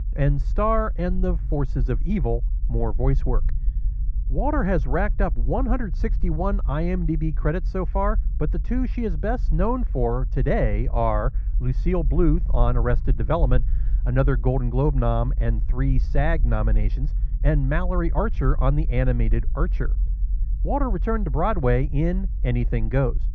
and Star and the Forces of Evil, more voice work. Walter has racked up 161 IMDb credits so far, but the two she is best known for today are Lucille Bluth on Arrested Development, another Golden Globe nom and 3 SAG nominations, and Mallory Archer on The Animated Archer. Walter returned to Broadway in Anything Goes.